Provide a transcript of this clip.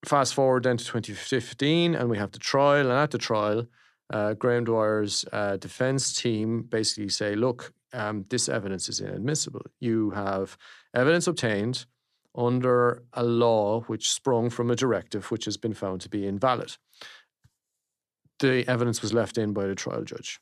fast forward then to 2015, and we have the trial. And at the trial, uh, Graham Dwyer's uh, defense team basically say look, um, this evidence is inadmissible. You have evidence obtained under a law which sprung from a directive which has been found to be invalid. The evidence was left in by the trial judge.